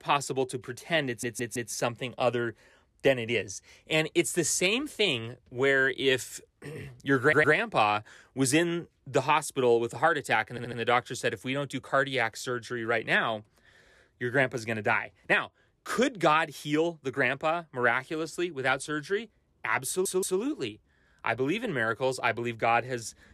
possible to pretend it's something other than it is and it's the same thing where if your grandpa was in the hospital with a heart attack and the doctor said if we don't do cardiac surgery right now your grandpa's gonna die now could god heal the grandpa miraculously without surgery absolutely I believe in miracles. I believe God has